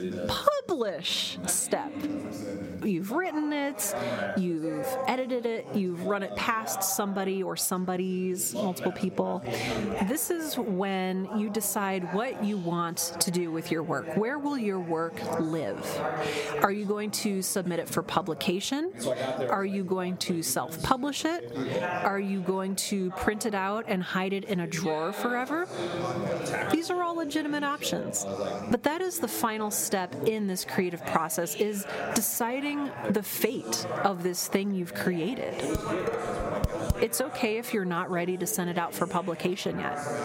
publish step. You've written it, you've edited it, you've run it past somebody or somebody's multiple people. This is when you decide what you want to do with your work. Where will your work live? Are you going to submit it for publication? Are you going to self publish it? Are you going to print it out and hide it in a drawer forever? These are all legitimate options. But that is the final step in this creative process is deciding the fate of this thing you've created. It's okay if you're not ready to send it out for publication yet.